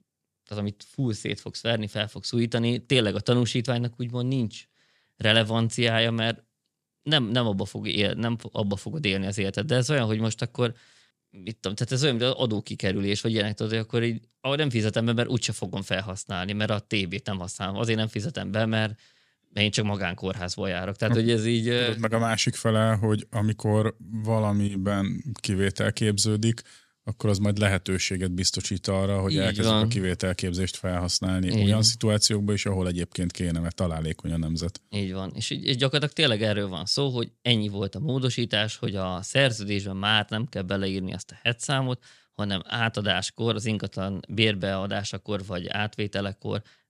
az, amit full szét fogsz verni, fel fogsz újítani, tényleg a tanúsítványnak úgymond nincs relevanciája, mert nem, nem, abba fog él, nem abba fogod élni az életed. De ez olyan, hogy most akkor Tudom, tehát ez olyan, mint az adókikerülés, vagy ilyenek, tudod, hogy akkor így, ahogy nem fizetem be, mert úgyse fogom felhasználni, mert a tévét nem használom. Azért nem fizetem be, mert én csak magánkórházból járok. Tehát, hogy ez így... Meg a másik fele, hogy amikor valamiben kivétel képződik, akkor az majd lehetőséget biztosít arra, hogy elkezdjük a kivételképzést felhasználni Így olyan van. szituációkban is, ahol egyébként kéne mert találékony a nemzet. Így van. És, és gyakorlatilag tényleg erről van szó, hogy ennyi volt a módosítás, hogy a szerződésben már nem kell beleírni azt a hetszámot, hanem átadáskor, az ingatlan bérbeadásakor, vagy átvételekor,